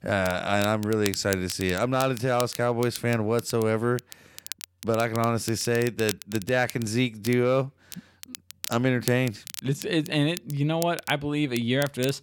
uh, and I'm really excited to see it. I'm not a Dallas Cowboys fan whatsoever, but I can honestly say that the Dak and Zeke duo. I'm entertained. It's it, and it. You know what? I believe a year after this,